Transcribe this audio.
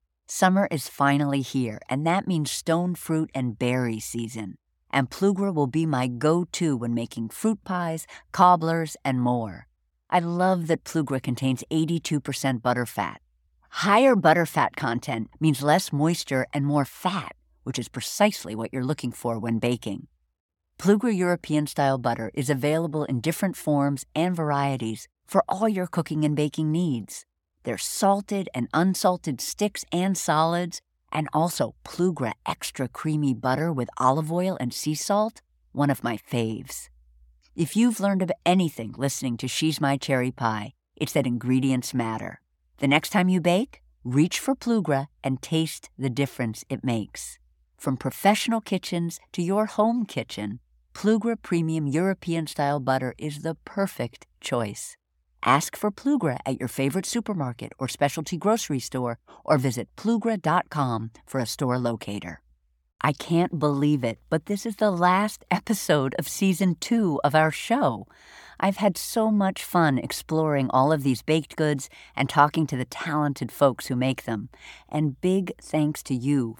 Summer is finally here, and that means stone fruit and berry season. And Plugra will be my go to when making fruit pies, cobblers, and more. I love that Plugra contains 82% butter fat. Higher butter fat content means less moisture and more fat, which is precisely what you're looking for when baking. Plugra European Style Butter is available in different forms and varieties for all your cooking and baking needs. There's salted and unsalted sticks and solids, and also Plugra Extra Creamy Butter with Olive Oil and Sea Salt, one of my faves. If you've learned of anything listening to She's My Cherry Pie, it's that ingredients matter. The next time you bake, reach for Plugra and taste the difference it makes. From professional kitchens to your home kitchen, Plugra Premium European Style Butter is the perfect choice. Ask for Plugra at your favorite supermarket or specialty grocery store, or visit Plugra.com for a store locator. I can't believe it, but this is the last episode of season two of our show. I've had so much fun exploring all of these baked goods and talking to the talented folks who make them. And big thanks to you